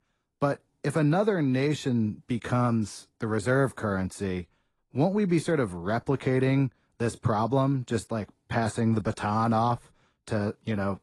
but if another nation becomes the reserve currency, won't we be sort of replicating this problem, just like passing the baton off to you know